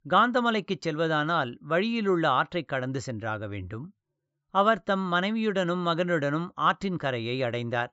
காந்தமலைக்குச் செல்வதானால் வழியிலுள்ள ஆற்றைக் கடந்து சென்றாக வேண்டும் அவர் தம் மனைவியுடனும் மகனுடனும் ஆற்றின் கரையை அடைந்தார்